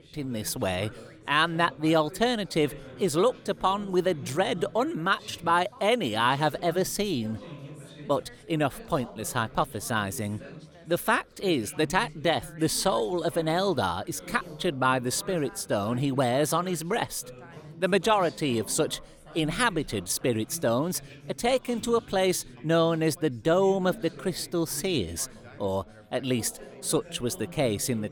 in this way, and that the alternative is looked upon with a dread unmatched by any I have ever seen. But enough pointless hypothesizing. The fact is that at death the soul of an Eldar is captured by the spirit stone he wears on his breast the majority of such inhabited spirit stones are taken to a place known as the dome of the crystal seas or at least such was the case in the